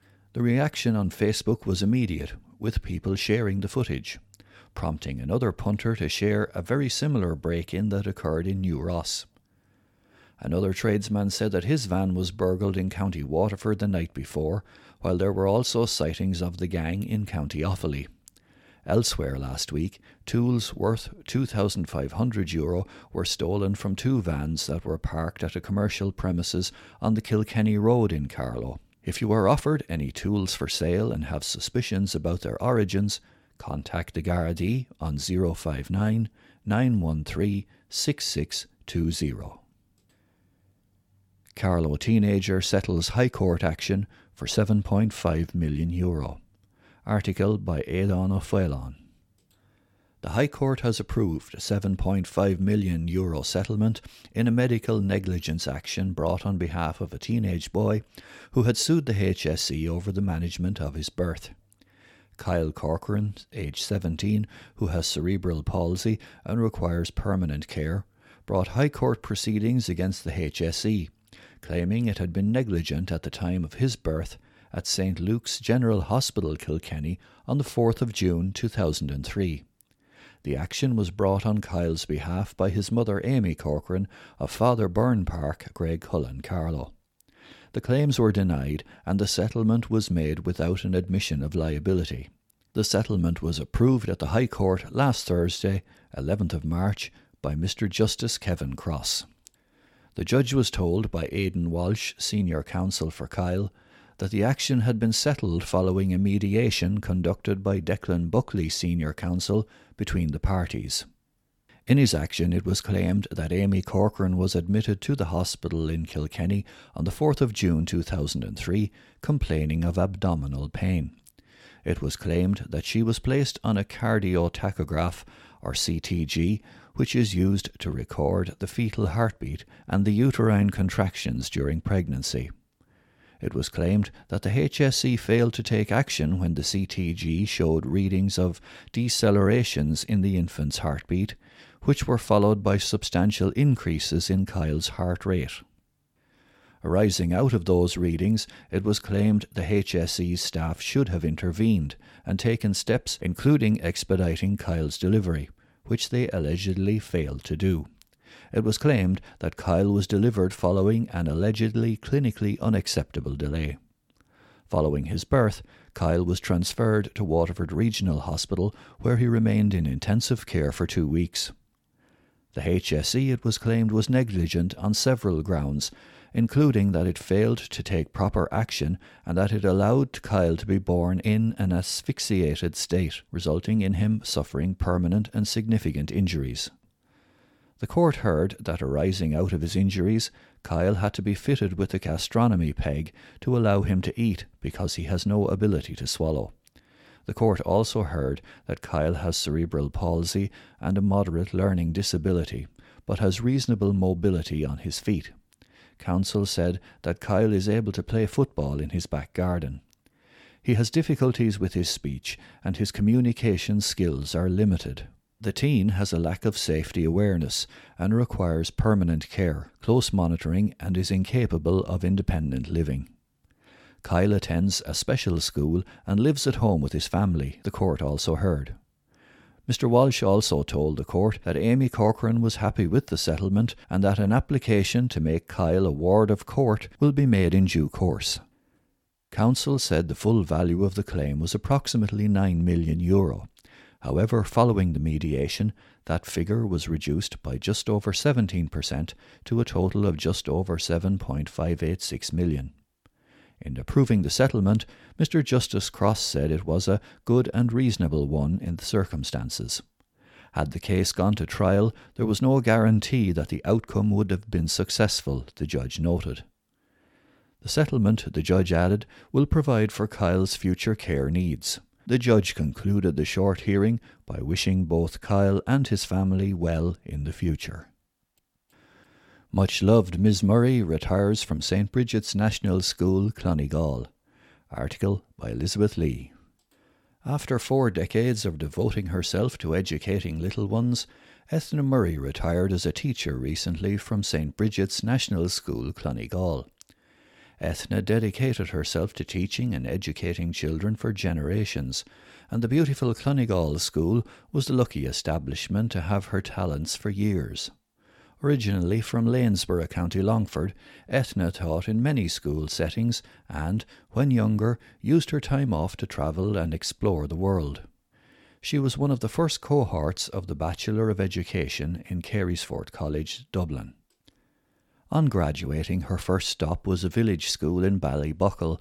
The reaction on Facebook was immediate, with people sharing the footage, prompting another punter to share a very similar break in that occurred in New Ross. Another tradesman said that his van was burgled in County Waterford the night before, while there were also sightings of the gang in County Offaly. Elsewhere last week, tools worth €2,500 were stolen from two vans that were parked at a commercial premises on the Kilkenny Road in Carlow. If you are offered any tools for sale and have suspicions about their origins, contact the GARDI on 059 913 6620. Carlo Teenager settles High Court action for 7.5 million euro. Article by Elon O'Feilon the high court has approved a 7.5 million euro settlement in a medical negligence action brought on behalf of a teenage boy who had sued the hse over the management of his birth kyle corcoran aged 17 who has cerebral palsy and requires permanent care brought high court proceedings against the hse claiming it had been negligent at the time of his birth at st luke's general hospital kilkenny on the 4th of june 2003 the action was brought on Kyle's behalf by his mother, Amy Corcoran, of Father Byrne Park, Greg hullen Carlow. The claims were denied, and the settlement was made without an admission of liability. The settlement was approved at the High Court last Thursday, 11th of March, by Mr. Justice Kevin Cross. The judge was told by Aidan Walsh, senior counsel for Kyle. That the action had been settled following a mediation conducted by Declan Buckley, senior counsel, between the parties. In his action, it was claimed that Amy Corcoran was admitted to the hospital in Kilkenny on the 4th of June 2003, complaining of abdominal pain. It was claimed that she was placed on a cardiotachograph, or CTG, which is used to record the fetal heartbeat and the uterine contractions during pregnancy it was claimed that the hse failed to take action when the ctg showed readings of decelerations in the infant's heartbeat which were followed by substantial increases in kyle's heart rate arising out of those readings it was claimed the hse's staff should have intervened and taken steps including expediting kyle's delivery which they allegedly failed to do it was claimed that Kyle was delivered following an allegedly clinically unacceptable delay. Following his birth, Kyle was transferred to Waterford Regional Hospital, where he remained in intensive care for two weeks. The HSE, it was claimed, was negligent on several grounds, including that it failed to take proper action and that it allowed Kyle to be born in an asphyxiated state, resulting in him suffering permanent and significant injuries. The court heard that arising out of his injuries, Kyle had to be fitted with a gastronomy peg to allow him to eat because he has no ability to swallow. The court also heard that Kyle has cerebral palsy and a moderate learning disability, but has reasonable mobility on his feet. Counsel said that Kyle is able to play football in his back garden. He has difficulties with his speech and his communication skills are limited. The teen has a lack of safety awareness and requires permanent care, close monitoring, and is incapable of independent living. Kyle attends a special school and lives at home with his family, the court also heard. Mr. Walsh also told the court that Amy Corcoran was happy with the settlement and that an application to make Kyle a ward of court will be made in due course. Counsel said the full value of the claim was approximately €9 million. Euro. However, following the mediation, that figure was reduced by just over 17% to a total of just over 7.586 million. In approving the settlement, Mr. Justice Cross said it was a good and reasonable one in the circumstances. Had the case gone to trial, there was no guarantee that the outcome would have been successful, the judge noted. The settlement, the judge added, will provide for Kyle's future care needs. The judge concluded the short hearing by wishing both Kyle and his family well in the future. Much Loved Miss Murray Retires from St. Bridget's National School, Clonigal Article by Elizabeth Lee After four decades of devoting herself to educating little ones, Ethna Murray retired as a teacher recently from St. Bridget's National School, Clonigal ethna dedicated herself to teaching and educating children for generations and the beautiful clunigal school was the lucky establishment to have her talents for years originally from lanesborough county longford ethna taught in many school settings and when younger used her time off to travel and explore the world she was one of the first cohorts of the bachelor of education in cairysford college dublin. On graduating, her first stop was a village school in Ballybuckle,